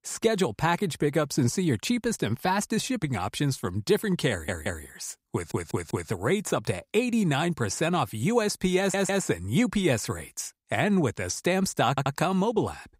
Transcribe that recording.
Schedule package pickups and see your cheapest and fastest shipping options from different carriers, with rates up to 89% off USPS and UPS rates. And with the Stamps.com mobile app,